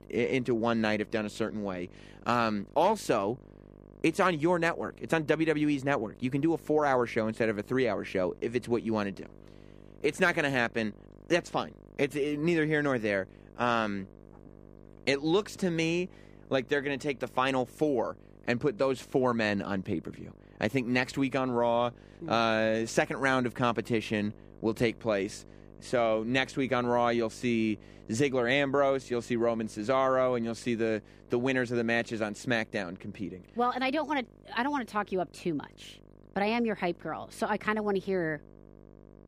into one night if done a certain way. Um, also, it's on your network, it's on WWE's network. You can do a four hour show instead of a three hour show if it's what you want to do. It's not going to happen. That's fine. It's it, neither here nor there. Um, it looks to me like they're going to take the final four and put those four men on pay per view. I think next week on Raw, uh, second round of competition will take place. So next week on Raw, you'll see Ziggler, Ambrose, you'll see Roman Cesaro, and you'll see the, the winners of the matches on SmackDown competing. Well, and I don't want to I don't want to talk you up too much, but I am your hype girl, so I kind of want to hear